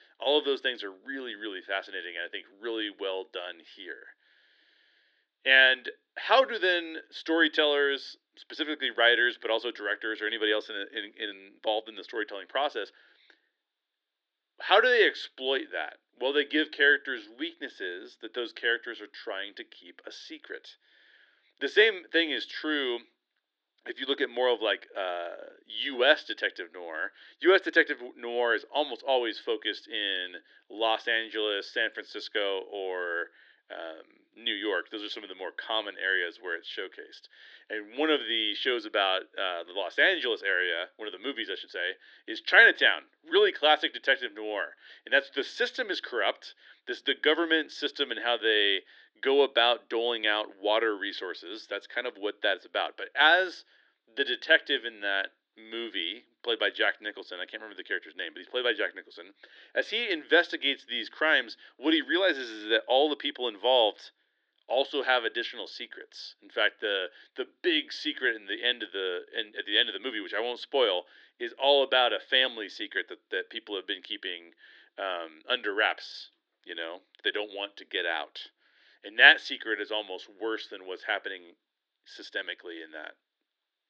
All of those things are really, really fascinating, and I think really well done here. And how do then storytellers, specifically writers, but also directors or anybody else in, in, in involved in the storytelling process, how do they exploit that? Well, they give characters weaknesses that those characters are trying to keep a secret. The same thing is true if you look at more of like uh, US detective noir. US detective noir is almost always focused in Los Angeles, San Francisco, or um, New York. Those are some of the more common areas where it's showcased. And one of the shows about uh, the Los Angeles area, one of the movies, I should say, is Chinatown. Really classic detective noir, and that's the system is corrupt. This the government system and how they go about doling out water resources. That's kind of what that's about. But as the detective in that movie played by Jack Nicholson I can't remember the character's name but he's played by Jack Nicholson as he investigates these crimes what he realizes is that all the people involved also have additional secrets in fact the the big secret in the end of the and at the end of the movie which I won't spoil is all about a family secret that, that people have been keeping um, under wraps you know they don't want to get out and that secret is almost worse than what's happening systemically in that